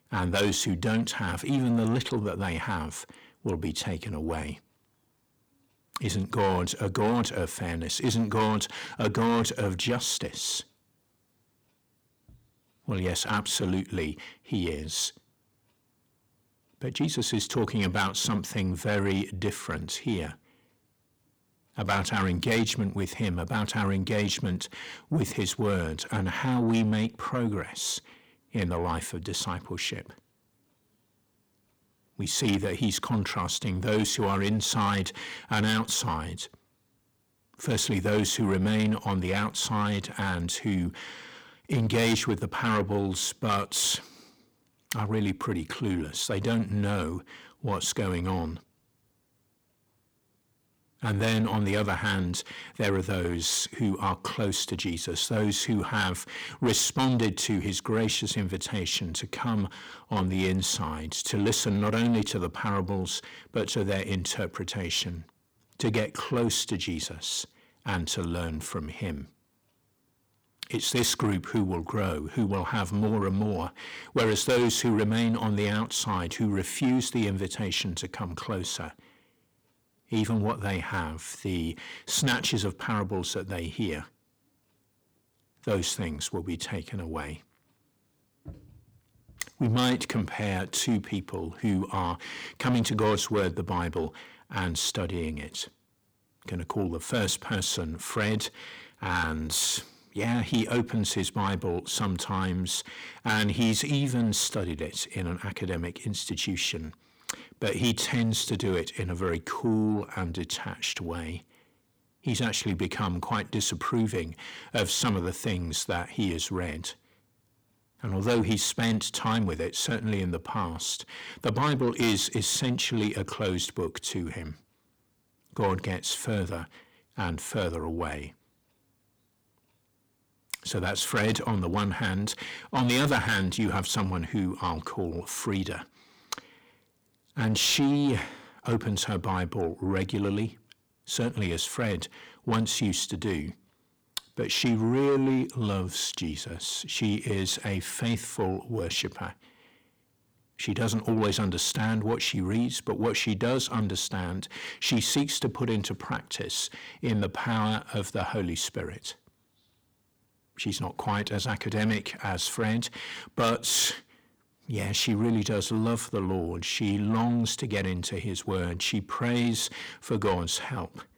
and those who don't have, even the little that they have, will be taken away. Isn't God a God of fairness? Isn't God a God of justice? Well, yes, absolutely He is. But Jesus is talking about something very different here. About our engagement with Him, about our engagement with His Word, and how we make progress in the life of discipleship. We see that He's contrasting those who are inside and outside. Firstly, those who remain on the outside and who engage with the parables but are really pretty clueless, they don't know what's going on. And then, on the other hand, there are those who are close to Jesus, those who have responded to his gracious invitation to come on the inside, to listen not only to the parables, but to their interpretation, to get close to Jesus and to learn from him. It's this group who will grow, who will have more and more, whereas those who remain on the outside, who refuse the invitation to come closer, even what they have, the snatches of parables that they hear, those things will be taken away. We might compare two people who are coming to God's Word, the Bible, and studying it. I'm going to call the first person Fred. And yeah, he opens his Bible sometimes, and he's even studied it in an academic institution. But he tends to do it in a very cool and detached way. He's actually become quite disapproving of some of the things that he has read. And although he's spent time with it, certainly in the past, the Bible is essentially a closed book to him. God gets further and further away. So that's Fred on the one hand. On the other hand, you have someone who I'll call Frieda. And she opens her Bible regularly, certainly as Fred once used to do. But she really loves Jesus. She is a faithful worshipper. She doesn't always understand what she reads, but what she does understand, she seeks to put into practice in the power of the Holy Spirit. She's not quite as academic as Fred, but. Yes, yeah, she really does love the Lord. She longs to get into His Word. She prays for God's help.